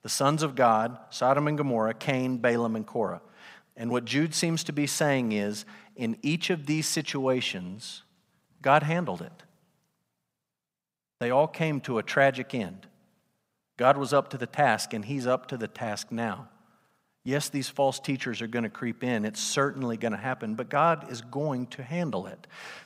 the sons of God, Sodom and Gomorrah, Cain, Balaam, and Korah. And what Jude seems to be saying is: in each of these situations. God handled it. They all came to a tragic end. God was up to the task, and He's up to the task now. Yes, these false teachers are going to creep in. It's certainly going to happen, but God is going to handle it.